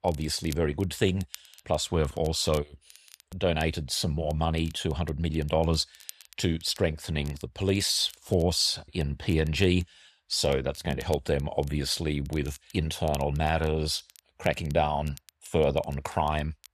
obviously a very good thing. Plus, we've also Donated some more money, $200 million, to strengthening the police force in PNG. So that's going to help them, obviously, with internal matters, cracking down further on crime.